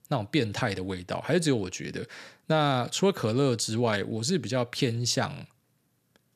那种变态的味道，还是只有我觉得？那除了可乐之外，我是比较偏向。